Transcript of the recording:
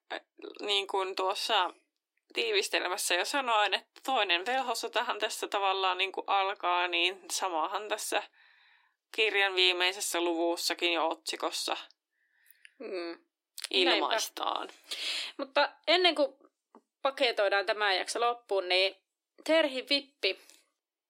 niin kuin tuossa tiivistelmässä jo sanoin, että toinen velhossa tähän tässä tavallaan niin alkaa, niin samahan tässä kirjan viimeisessä luvussakin jo otsikossa Hmm. Ilmaistaan. Näinpä. Mutta ennen kuin paketoidaan tämä jakso loppuun, niin Terhi Vippi,